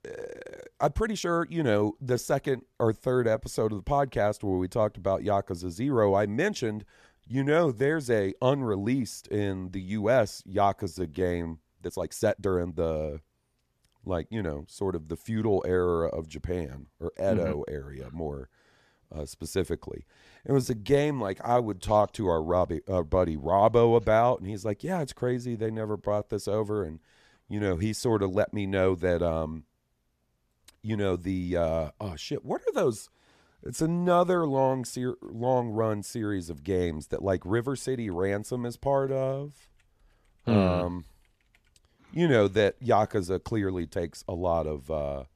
I'm pretty sure you know the second or third episode of the podcast where we talked about Yakuza Zero. I mentioned, you know, there's a unreleased in the U.S. Yakuza game that's like set during the, like you know, sort of the feudal era of Japan or Edo mm-hmm. area more. Uh, specifically. It was a game like I would talk to our Robbie our buddy Robbo about and he's like, Yeah, it's crazy they never brought this over. And you know, he sort of let me know that um you know the uh oh shit what are those it's another long ser- long run series of games that like River City Ransom is part of. Huh. Um you know that Yakuza clearly takes a lot of